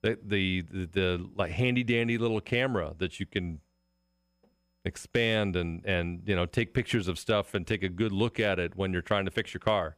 the the, the the like handy dandy little camera that you can expand and and you know take pictures of stuff and take a good look at it when you're trying to fix your car.